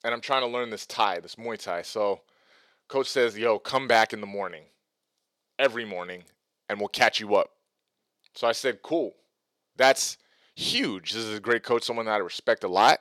And I'm trying to learn this Thai, this Muay Thai. So, coach says, Yo, come back in the morning, every morning, and we'll catch you up. So, I said, Cool. That's huge. This is a great coach, someone that I respect a lot.